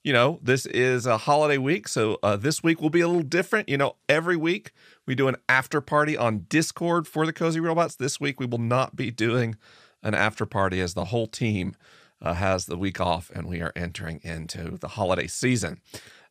you know, this is a holiday week, so uh this week will be a little different. You know, every week we do an after-party on Discord for the Cozy Robots. This week we will not be doing an after-party as the whole team uh, has the week off and we are entering into the holiday season.